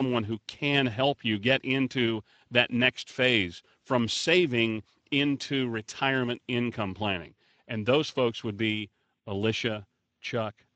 who can help you get into that next phase, from saving into retirement income planning. And those folks would be Alicia, Chuck,